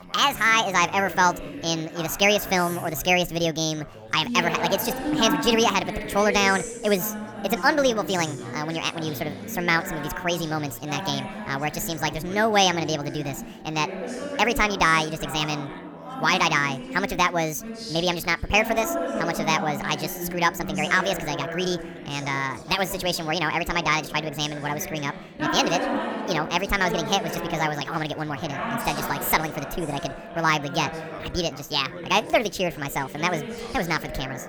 as high as I have ever felt in either the scariest film or the scariest video game I have ever had. like it's just my hands were jittery. I had to put the controller down. It was it's an unbelievable feeling. Uh, When you're at, when you sort of surmount some of these crazy moments in that game uh, where it just seems like there's no way I'm going to be able to do this. And that every time you die, you just examine why did I die? How much of that was maybe I'm just not prepared for this? How much of that was I just screwed up something very obvious because I got greedy? And uh, that was a situation where, you know, every time I died, I just tried to examine what I was screwing up. And at the end of it, you know every time i was getting hit was just because i was like oh i'm gonna get one more hit in instead just like settling for the two that i could reliably get and i beat it and just yeah like i literally cheered for myself and that was that was not for the cameras